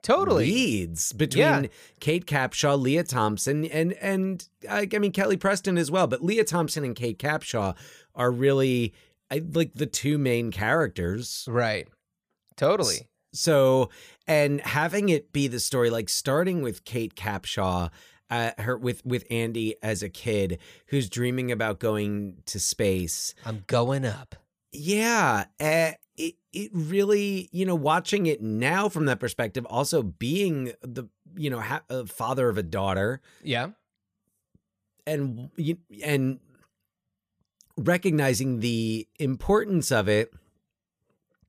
totally leads between yeah. Kate Capshaw, Leah Thompson, and, and and I mean Kelly Preston as well. But Leah Thompson and Kate Capshaw are really I, like the two main characters, right? Totally. So and having it be the story like starting with Kate Capshaw uh, her with with Andy as a kid who's dreaming about going to space I'm going up. Yeah, uh, it it really, you know, watching it now from that perspective also being the you know, ha- a father of a daughter. Yeah. And you, and recognizing the importance of it